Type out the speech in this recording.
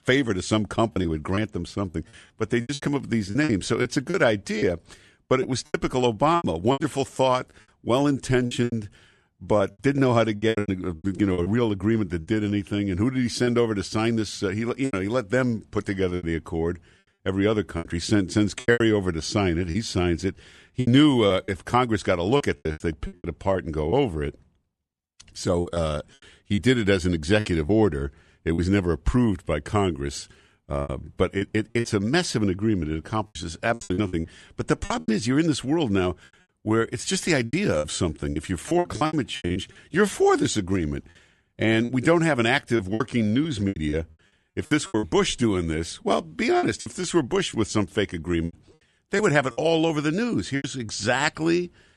favor to some company would grant them something. But they just come up with these names. So it's a good idea. But it was typical Obama. Wonderful thought. Well intentioned, but didn't know how to get a you know a real agreement that did anything. And who did he send over to sign this? Uh, he, you know he let them put together the accord. Every other country send, sends Kerry over to sign it. He signs it. He knew uh, if Congress got a look at this, they'd pick it apart and go over it. So uh, he did it as an executive order. It was never approved by Congress, uh, but it, it, it's a mess of an agreement. It accomplishes absolutely nothing. But the problem is, you're in this world now. Where it's just the idea of something. If you're for climate change, you're for this agreement. And we don't have an active working news media. If this were Bush doing this, well, be honest, if this were Bush with some fake agreement, they would have it all over the news. Here's exactly